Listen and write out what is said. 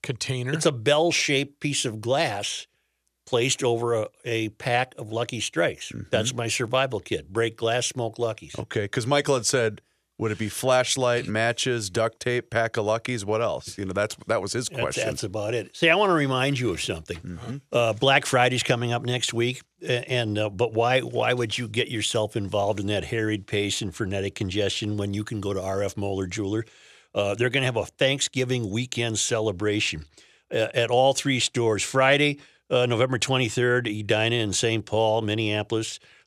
container it's a bell-shaped piece of glass placed over a, a pack of lucky strikes mm-hmm. that's my survival kit break glass smoke lucky okay because michael had said would it be flashlight matches duct tape pack of luckies what else you know that's that was his question that's, that's about it see i want to remind you of something mm-hmm. uh, black friday's coming up next week and uh, but why why would you get yourself involved in that harried pace and frenetic congestion when you can go to rf Moller jeweler uh, they're going to have a thanksgiving weekend celebration at all three stores friday uh, november 23rd edina in st paul minneapolis